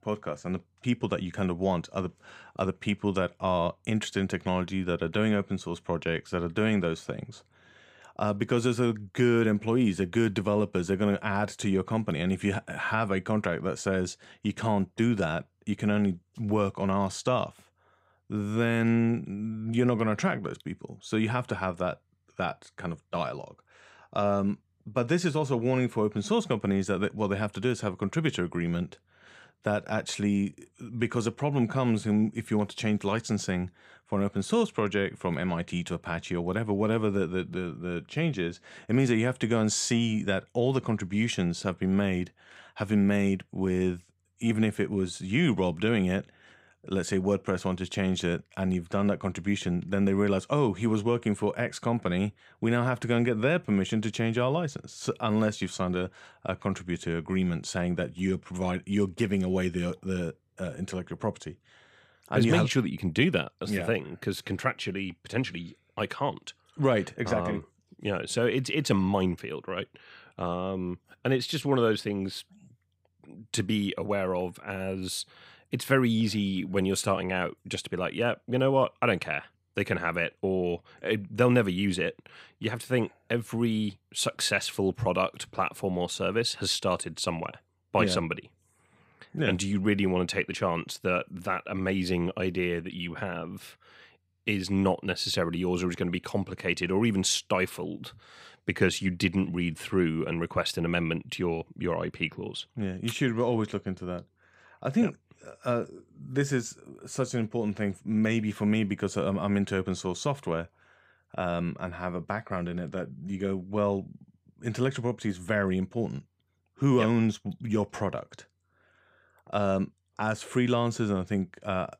podcast and the people that you kind of want are the, are the people that are interested in technology that are doing open source projects that are doing those things uh, because those are good employees they're good developers they're going to add to your company and if you ha- have a contract that says you can't do that you can only work on our stuff then you're not going to attract those people so you have to have that that kind of dialogue, um, but this is also a warning for open source companies that they, what they have to do is have a contributor agreement. That actually, because a problem comes in if you want to change licensing for an open source project from MIT to Apache or whatever, whatever the the the, the changes, it means that you have to go and see that all the contributions have been made, have been made with even if it was you, Rob, doing it. Let's say WordPress wants to change it, and you've done that contribution. Then they realise, oh, he was working for X company. We now have to go and get their permission to change our license, so unless you've signed a, a contributor agreement saying that you're provide you're giving away the the uh, intellectual property. And make sure that you can do that. That's yeah. the thing, because contractually, potentially, I can't. Right. Exactly. Um, you know So it's it's a minefield, right? Um And it's just one of those things to be aware of as. It's very easy when you're starting out just to be like, yeah, you know what? I don't care. They can have it or uh, they'll never use it. You have to think every successful product, platform or service has started somewhere by yeah. somebody. Yeah. And do you really want to take the chance that that amazing idea that you have is not necessarily yours or is going to be complicated or even stifled because you didn't read through and request an amendment to your your IP clause. Yeah, you should always look into that. I think yeah. Uh, this is such an important thing, maybe for me, because I'm, I'm into open source software um, and have a background in it. That you go, well, intellectual property is very important. Who yep. owns your product? Um, as freelancers, and I think.